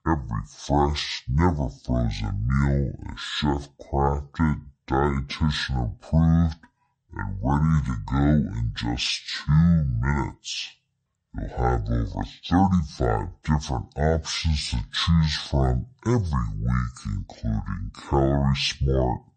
Every fresh, never frozen meal is chef crafted, dietitian approved, and ready to go in just two minutes. You'll have over 35 different options to choose from every week, including Calorie Smart,